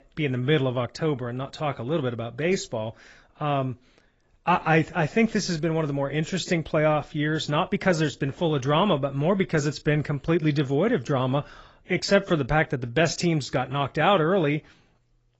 be in the middle of October and not talk a little bit about baseball. Um, I, I I think this has been one of the more interesting playoff years, not because there's been full of drama, but more because it's been completely devoid of drama, except for the fact that the best teams got knocked out early.